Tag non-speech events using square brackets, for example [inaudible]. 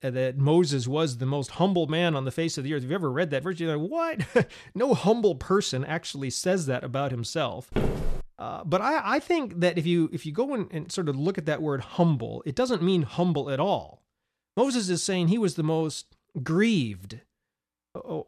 that Moses was the most humble man on the face of the earth. Have you ever read that verse? You're like, what? [laughs] no humble person actually says that about himself. Uh, but I, I think that if you if you go in and sort of look at that word humble, it doesn't mean humble at all. Moses is saying he was the most Grieved,